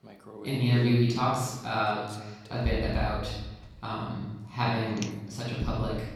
In the interview, he talks uh, a bit about um, having such a public